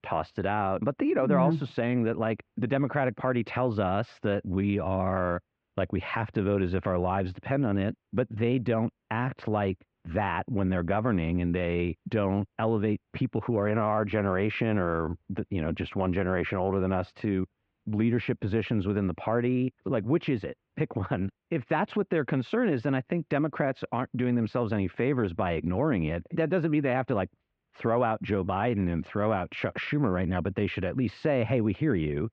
tossed it out. But, the, you know, mm-hmm. they're also saying that, like, the Democratic Party tells us that we are, like, we have to vote as if our lives depend on it, but they don't act like that when they're governing and they don't elevate people who are in our generation or the, you know just one generation older than us to leadership positions within the party like which is it pick one if that's what their concern is then i think democrats aren't doing themselves any favors by ignoring it that doesn't mean they have to like throw out joe biden and throw out chuck schumer right now but they should at least say hey we hear you